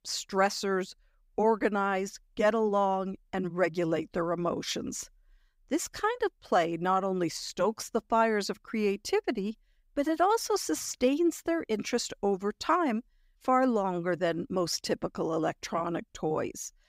stressors, organize, get along, and regulate their emotions. This kind of play not only stokes the fires of creativity, but it also sustains their interest over time, far longer than most typical electronic toys.